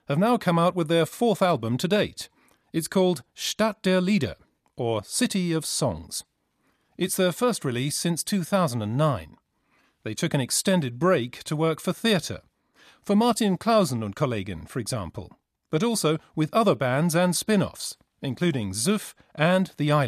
have now come out with their fourth album to date. It's called Stadt der Lieder, or City of Songs. It's their first release since 2009 they took an extended break to work for theatre for martin clausen and Kollegen, for example but also with other bands and spin-offs including zuf and the